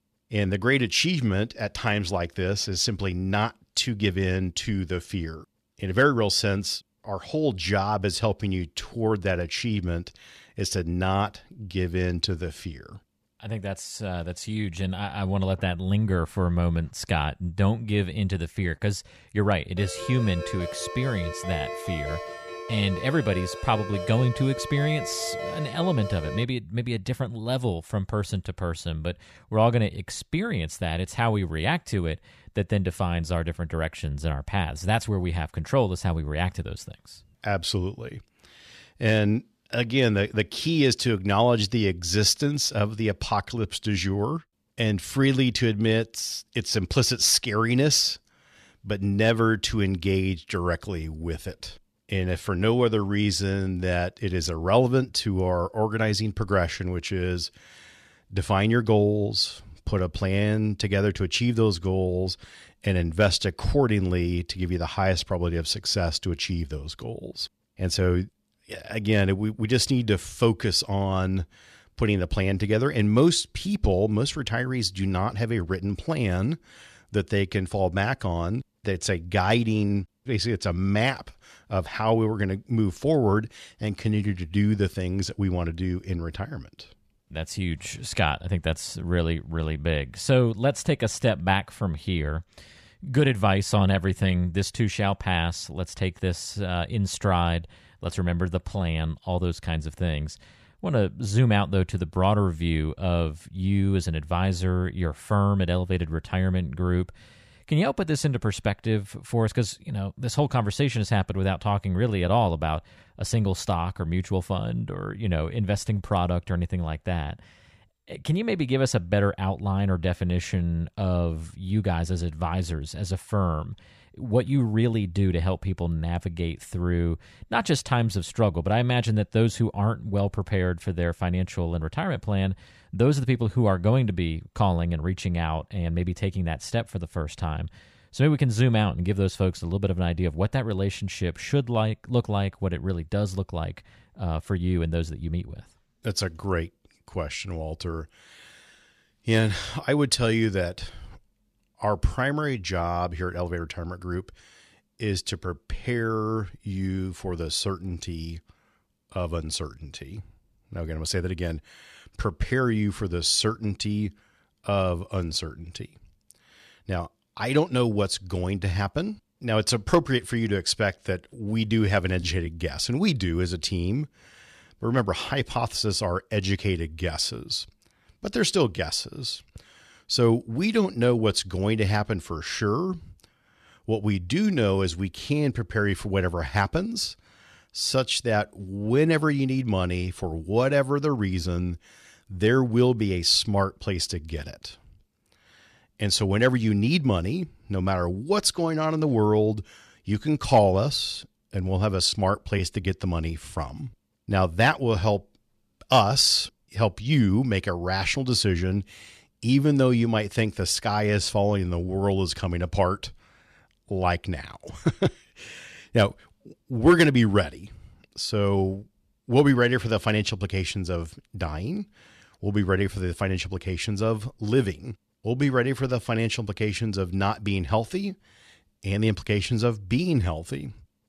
And the great achievement at times like this is simply not to give in to the fear. In a very real sense, our whole job is helping you toward that achievement, is to not give in to the fear. I think that's uh, that's huge, and I, I want to let that linger for a moment, Scott. Don't give in to the fear, because you're right. It is human to experience that fear. And everybody's probably going to experience an element of it. Maybe, maybe a different level from person to person, but we're all going to experience that. It's how we react to it that then defines our different directions and our paths. So that's where we have control. Is how we react to those things. Absolutely. And again, the the key is to acknowledge the existence of the apocalypse du jour and freely to admit its implicit scariness, but never to engage directly with it and if for no other reason that it is irrelevant to our organizing progression which is define your goals put a plan together to achieve those goals and invest accordingly to give you the highest probability of success to achieve those goals and so again we, we just need to focus on putting the plan together and most people most retirees do not have a written plan that they can fall back on that's a guiding Basically, it's a map of how we were going to move forward and continue to do the things that we want to do in retirement. That's huge, Scott. I think that's really, really big. So let's take a step back from here. Good advice on everything. This too shall pass. Let's take this uh, in stride. Let's remember the plan, all those kinds of things. I want to zoom out, though, to the broader view of you as an advisor, your firm at Elevated Retirement Group can you help put this into perspective for us because you know this whole conversation has happened without talking really at all about a single stock or mutual fund or you know investing product or anything like that can you maybe give us a better outline or definition of you guys as advisors as a firm what you really do to help people navigate through not just times of struggle, but I imagine that those who aren't well prepared for their financial and retirement plan, those are the people who are going to be calling and reaching out and maybe taking that step for the first time. So maybe we can zoom out and give those folks a little bit of an idea of what that relationship should like, look like, what it really does look like uh, for you and those that you meet with. That's a great question, Walter. Yeah, I would tell you that our primary job here at elevator retirement group is to prepare you for the certainty of uncertainty now again i'm going to say that again prepare you for the certainty of uncertainty now i don't know what's going to happen now it's appropriate for you to expect that we do have an educated guess and we do as a team but remember hypotheses are educated guesses but they're still guesses so, we don't know what's going to happen for sure. What we do know is we can prepare you for whatever happens, such that whenever you need money, for whatever the reason, there will be a smart place to get it. And so, whenever you need money, no matter what's going on in the world, you can call us and we'll have a smart place to get the money from. Now, that will help us help you make a rational decision. Even though you might think the sky is falling and the world is coming apart, like now. now, we're gonna be ready. So, we'll be ready for the financial implications of dying. We'll be ready for the financial implications of living. We'll be ready for the financial implications of not being healthy and the implications of being healthy.